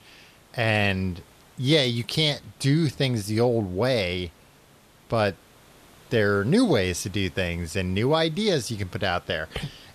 And yeah, you can't do things the old way, but there are new ways to do things and new ideas you can put out there,